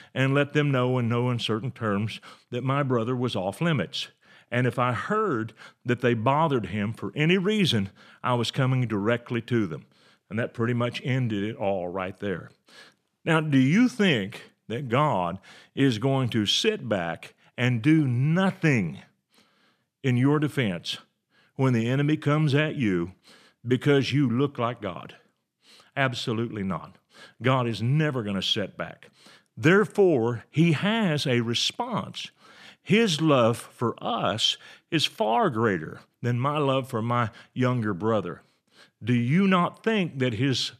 and let them know and know in no certain terms that my brother was off limits. And if I heard that they bothered him for any reason, I was coming directly to them. And that pretty much ended it all right there. Now, do you think that God is going to sit back and do nothing in your defense when the enemy comes at you because you look like God? Absolutely not. God is never going to set back. Therefore, He has a response. His love for us is far greater than my love for my younger brother. Do you not think that His